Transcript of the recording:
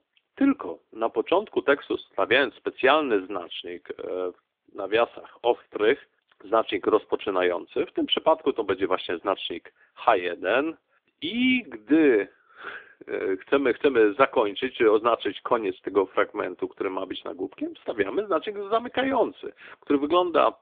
tylko na początku tekstu stawiając specjalny znacznik w nawiasach ostrych, znacznik rozpoczynający, w tym przypadku to będzie właśnie znacznik H1, i gdy Chcemy, chcemy zakończyć czy oznaczyć koniec tego fragmentu, który ma być nagłówkiem, wstawiamy znacznik zamykający, który wygląda